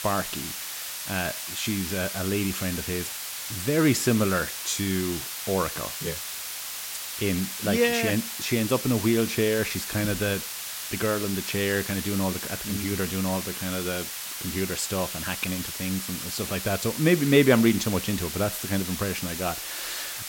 Uh, she's a, a lady friend of his, very similar to Oracle. Yeah. In like yeah. she en- she ends up in a wheelchair. She's kind of the the girl in the chair, kind of doing all the at the mm. computer, doing all the kind of the. Computer stuff and hacking into things and stuff like that. So maybe maybe I'm reading too much into it, but that's the kind of impression I got.